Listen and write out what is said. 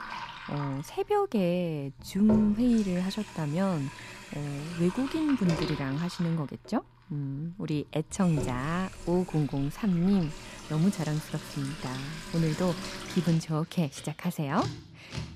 어, 새벽에 줌 회의를 하셨다면, 어, 외국인 분들이랑 하시는 거겠죠? 음, 우리 애청자 5003님, 너무 자랑스럽습니다. 오늘도 기분 좋게 시작하세요.